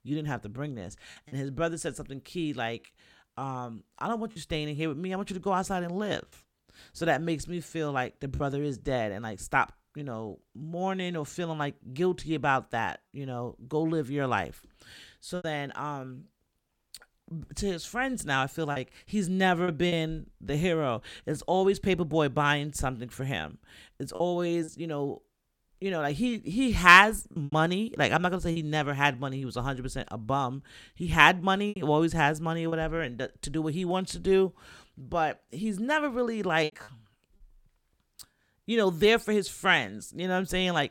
you didn't have to bring this and his brother said something key like um I don't want you staying in here with me I want you to go outside and live so that makes me feel like the brother is dead and like stop you know, mourning or feeling like guilty about that. You know, go live your life. So then, um, to his friends now, I feel like he's never been the hero. It's always Paperboy buying something for him. It's always, you know, you know, like he he has money. Like I'm not gonna say he never had money. He was 100 percent a bum. He had money. Always has money or whatever, and to do what he wants to do. But he's never really like you know there for his friends you know what i'm saying